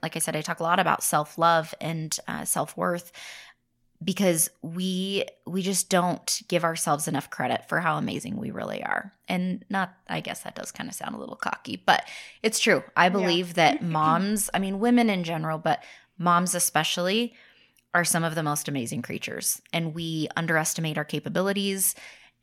like i said i talk a lot about self-love and uh, self-worth because we we just don't give ourselves enough credit for how amazing we really are and not i guess that does kind of sound a little cocky but it's true i believe yeah. that moms i mean women in general but moms especially are some of the most amazing creatures and we underestimate our capabilities